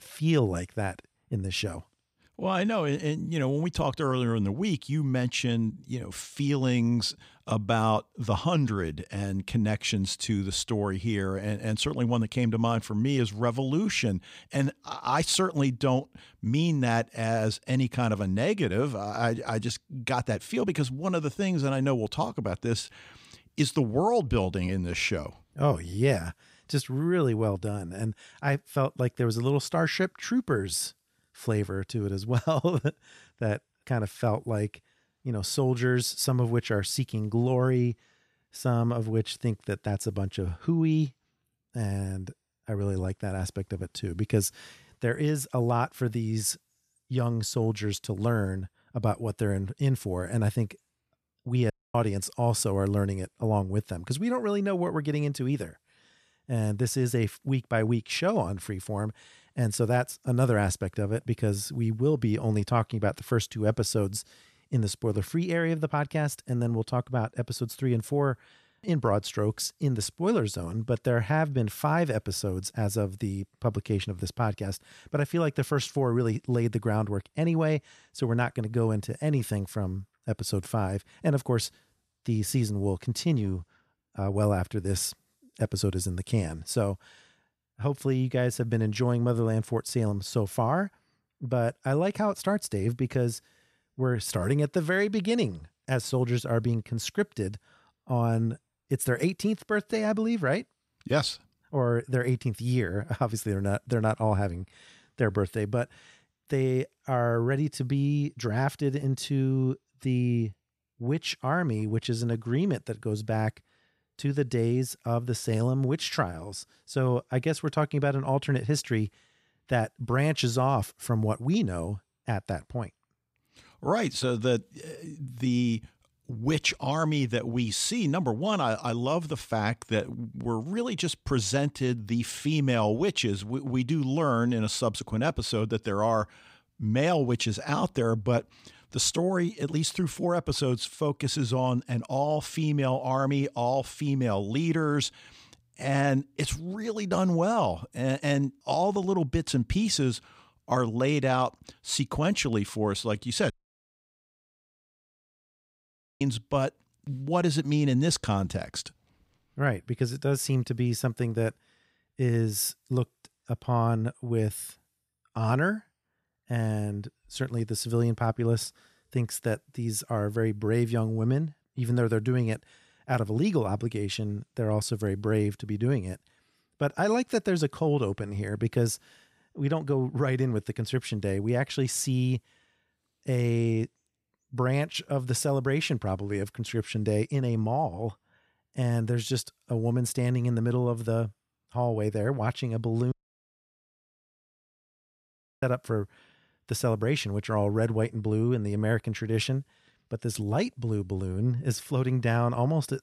feel like that in the show. Well, I know, and, and you know, when we talked earlier in the week, you mentioned, you know, feelings about the hundred and connections to the story here and and certainly one that came to mind for me is revolution. And I certainly don't mean that as any kind of a negative. I I just got that feel because one of the things and I know we'll talk about this is the world building in this show? Oh, yeah. Just really well done. And I felt like there was a little Starship Troopers flavor to it as well, that kind of felt like, you know, soldiers, some of which are seeking glory, some of which think that that's a bunch of hooey. And I really like that aspect of it too, because there is a lot for these young soldiers to learn about what they're in, in for. And I think. We as audience also are learning it along with them because we don't really know what we're getting into either. And this is a week by week show on freeform. And so that's another aspect of it because we will be only talking about the first two episodes in the spoiler free area of the podcast. And then we'll talk about episodes three and four in broad strokes in the spoiler zone. But there have been five episodes as of the publication of this podcast. But I feel like the first four really laid the groundwork anyway. So we're not going to go into anything from episode 5 and of course the season will continue uh, well after this episode is in the can so hopefully you guys have been enjoying motherland fort salem so far but i like how it starts dave because we're starting at the very beginning as soldiers are being conscripted on it's their 18th birthday i believe right yes or their 18th year obviously they're not they're not all having their birthday but they are ready to be drafted into the witch army, which is an agreement that goes back to the days of the Salem witch trials. So, I guess we're talking about an alternate history that branches off from what we know at that point. Right. So, the, the witch army that we see, number one, I, I love the fact that we're really just presented the female witches. We, we do learn in a subsequent episode that there are. Male witches out there, but the story, at least through four episodes, focuses on an all female army, all female leaders, and it's really done well. And, and all the little bits and pieces are laid out sequentially for us. Like you said, means, but what does it mean in this context? Right, because it does seem to be something that is looked upon with honor. And certainly the civilian populace thinks that these are very brave young women, even though they're doing it out of a legal obligation, they're also very brave to be doing it. But I like that there's a cold open here because we don't go right in with the Conscription Day. We actually see a branch of the celebration, probably, of Conscription Day in a mall. And there's just a woman standing in the middle of the hallway there watching a balloon. set up for. The celebration, which are all red, white, and blue in the American tradition. But this light blue balloon is floating down almost